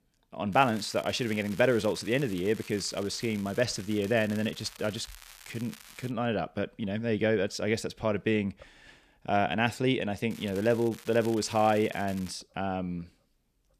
On balance, that I should have been getting the better results at the end of the year because I was seeing my best of the year then, and then it just I just couldn't couldn't line it up. But you know, there you go. That's I guess that's part of being uh, an athlete, and I think you know the level the level was high, and um,